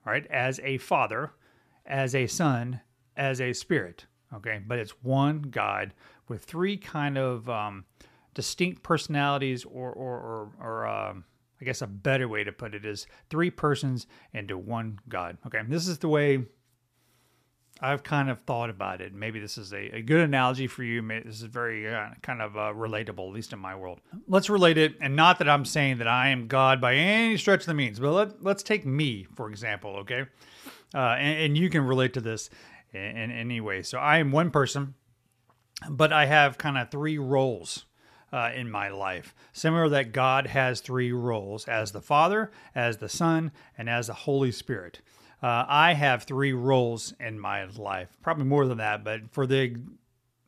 right, as a Father, as a Son, as a Spirit. Okay, but it's one God with three kind of um, distinct personalities or or, or, or uh, I guess a better way to put it is three persons into one God okay and this is the way I've kind of thought about it maybe this is a, a good analogy for you maybe this is very uh, kind of uh, relatable at least in my world let's relate it and not that I'm saying that I am God by any stretch of the means but let, let's take me for example okay uh, and, and you can relate to this in, in any way so I am one person. But I have kind of three roles uh, in my life, similar that God has three roles: as the Father, as the Son, and as the Holy Spirit. Uh, I have three roles in my life, probably more than that. But for